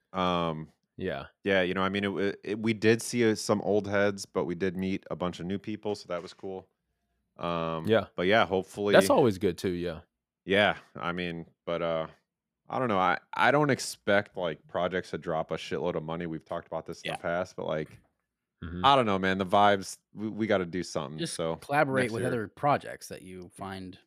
um, yeah yeah you know i mean it, it, it, we did see some old heads but we did meet a bunch of new people so that was cool um, yeah but yeah hopefully that's always good too yeah yeah i mean but uh, i don't know I, I don't expect like projects to drop a shitload of money we've talked about this in yeah. the past but like mm-hmm. i don't know man the vibes we, we got to do something yeah so collaborate with other projects that you find